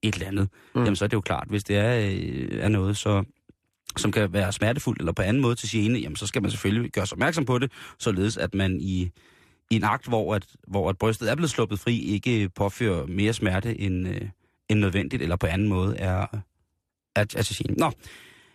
et eller andet. Mm. Jamen så er det jo klart, hvis det er, er noget, så, som kan være smertefuldt eller på anden måde til gene, jamen så skal man selvfølgelig gøre sig opmærksom på det, således at man i, i en akt, hvor, at, hvor at brystet er blevet sluppet fri, ikke påfører mere smerte end, øh, end nødvendigt, eller på anden måde er til at, at, at, at Nå,